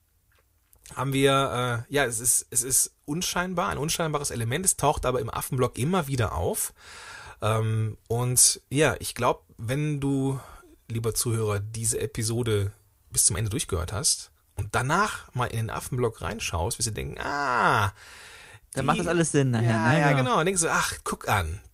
haben wir, äh, ja, es ist, es ist unscheinbar, ein unscheinbares Element, es taucht aber im Affenblock immer wieder auf. Ähm, und ja, ich glaube, wenn du, lieber Zuhörer, diese Episode bis zum Ende durchgehört hast und danach mal in den Affenblock reinschaust, wirst du denken, ah. Dann Die? macht das alles Sinn. Nachher. Ja, ja. ja, genau. Dann denkst du, so, ach, guck an,